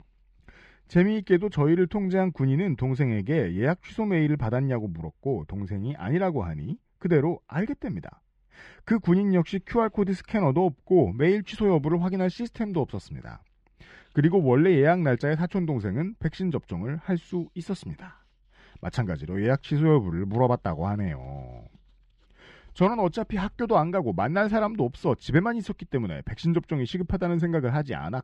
재미있게도 저희를 통제한 군인은 동생에게 예약 취소 메일을 받았냐고 물었고 동생이 아니라고 하니 그대로 알게 됩니다. 그 군인 역시 QR 코드 스캐너도 없고 메일 취소 여부를 확인할 시스템도 없었습니다. 그리고 원래 예약 날짜의 사촌 동생은 백신 접종을 할수 있었습니다. 마찬가지로 예약 취소 여부를 물어봤다고 하네요. 저는 어차피 학교도 안 가고 만날 사람도 없어 집에만 있었기 때문에 백신 접종이 시급하다는 생각을 하지